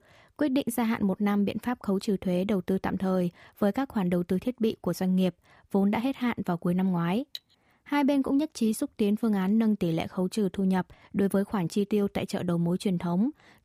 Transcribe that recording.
quyết định gia hạn một năm biện pháp khấu trừ thuế đầu tư tạm thời với các khoản đầu tư thiết bị của doanh nghiệp, vốn đã hết hạn vào cuối năm ngoái. Hai bên cũng nhất trí xúc tiến phương án nâng tỷ lệ khấu trừ thu nhập đối với khoản chi tiêu tại chợ đầu mối truyền thống,